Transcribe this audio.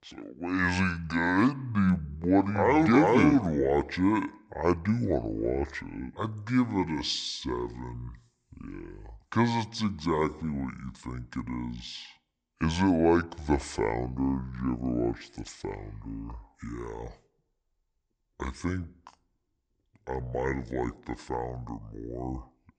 so is it good do you, what do you do i, would, give I it? would watch it i do want to watch it i'd give it a seven yeah because it's exactly what you think it is is it like the founder did you ever watch the founder yeah i think i might have liked the founder more